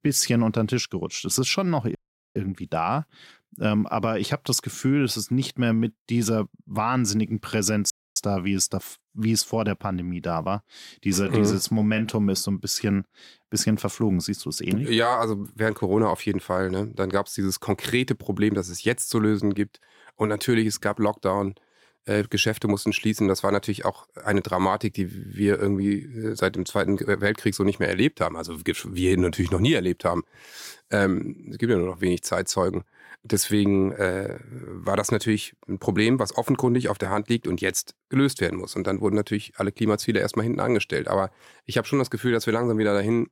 bisschen unter den Tisch gerutscht. Es ist schon noch irgendwie da. Ähm, aber ich habe das Gefühl, es ist nicht mehr mit dieser wahnsinnigen Präsenz da, wie es, da, wie es vor der Pandemie da war. Diese, mhm. Dieses Momentum ist so ein bisschen, bisschen verflogen. Siehst du es ähnlich? Ja, also während Corona auf jeden Fall. Ne? Dann gab es dieses konkrete Problem, das es jetzt zu lösen gibt. Und natürlich, es gab Lockdown. Geschäfte mussten schließen. Das war natürlich auch eine Dramatik, die wir irgendwie seit dem Zweiten Weltkrieg so nicht mehr erlebt haben. Also wir natürlich noch nie erlebt haben. Ähm, es gibt ja nur noch wenig Zeitzeugen. Deswegen äh, war das natürlich ein Problem, was offenkundig auf der Hand liegt und jetzt gelöst werden muss. Und dann wurden natürlich alle Klimaziele erstmal hinten angestellt. Aber ich habe schon das Gefühl, dass wir langsam wieder dahin